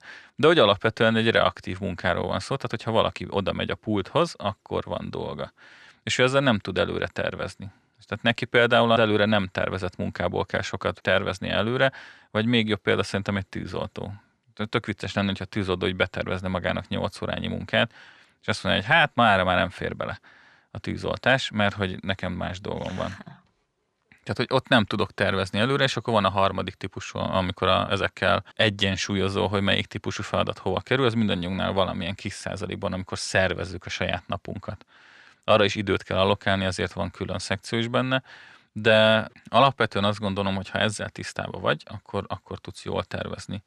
de hogy alapvetően egy reaktív munkáról van szó, tehát hogyha valaki oda megy a pulthoz, akkor van dolga. És ő ezzel nem tud előre tervezni. És tehát neki például az előre nem tervezett munkából kell sokat tervezni előre, vagy még jobb példa szerintem egy tűzoltó. Tök vicces lenne, hogyha tűzoltó hogy betervezne magának 8 órányi munkát, és azt mondja, hogy hát már már nem fér bele a tűzoltás, mert hogy nekem más dolgom van. Tehát, hogy ott nem tudok tervezni előre, és akkor van a harmadik típus, amikor a, ezekkel egyensúlyozó, hogy melyik típusú feladat hova kerül, az mindannyiunknál valamilyen kis százalékban, amikor szervezzük a saját napunkat. Arra is időt kell allokálni, azért van külön szekció is benne, de alapvetően azt gondolom, hogy ha ezzel tisztába vagy, akkor, akkor tudsz jól tervezni